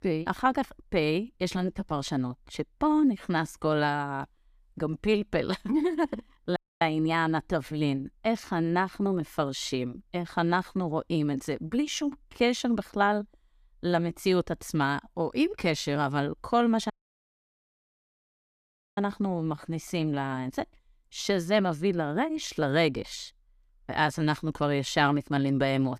אחר כך, פיי, יש לנו את הפרשנות, שפה נכנס כל ה... גם פלפל, לעניין התבלין. איך אנחנו מפרשים, איך אנחנו רואים את זה, בלי שום קשר בכלל למציאות עצמה, או עם קשר, אבל כל מה שאנחנו מכניסים לזה, שזה מביא לרש לרגש. ואז אנחנו כבר ישר מתמלאים